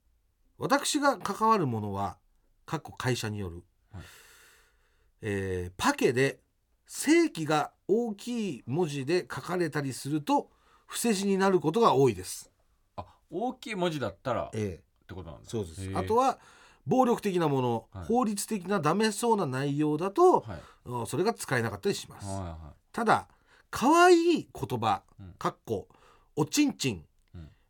、はい、私が関わるものは会社による、はいえー、パケで正規が大きい文字で書かれたりすると伏せ字になることが多いですあ大きい文字だったら、ええってことなんですかそうですあとは暴力的なもの、はい、法律的なダメそうな内容だと、はい、それが使えなかったりします、はいはい、ただ可愛い,い言葉かっおちんち